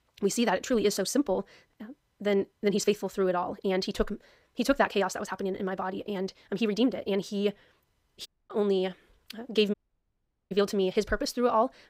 we see that it truly is so simple uh, then then he's faithful through it all and he took he took that chaos that was happening in my body and um, he redeemed it and he he not only gave me revealed to me his purpose through it all